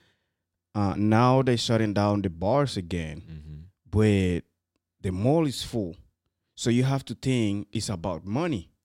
uh now they are shutting down the bars again mm-hmm. but the mall is full so you have to think it's about money